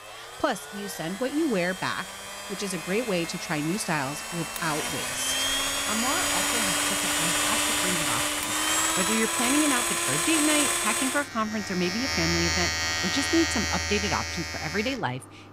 Plus, you send what you wear back, which is a great way to try new styles without waste. Armoire also has such a fantastic range of options. Whether you're planning an outfit for a date night, packing for a conference or maybe a family event, or just need some updated options for everyday life,